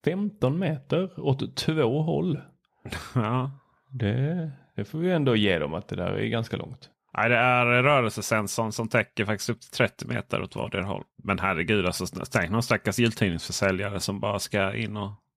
15 meter åt två håll. Ja. Det, det får vi ändå ge dem att det där är ganska långt. Nej, det är rörelsesensorn som täcker faktiskt upp till 30 meter åt vardera håll. Men herregud, alltså, tänk någon stackars jultidningsförsäljare som bara ska in och